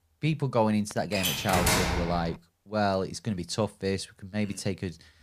people going into that game at charlton were like well it's going to be tough this we can maybe take a